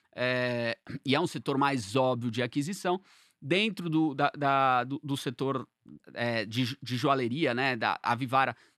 é... e é um setor mais óbvio de aquisição dentro do, da, da, do, do setor é, de, de joalheria, né? Da a Vivara